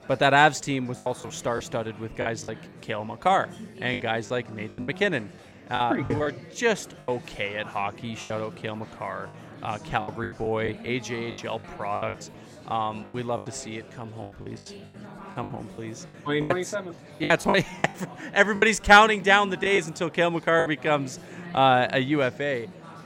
but that Avs team was also star studded with guys like Kale McCarr and guys like Nathan McKinnon, uh, who are just okay at hockey. Shout out Kale McCarr, uh, Calgary boy, AJHL product. Um, we love to see it. Come home, please. Come home, please. 2027. But, yeah, 20. Everybody's counting down the days until Kale McCarr becomes uh, a UFA.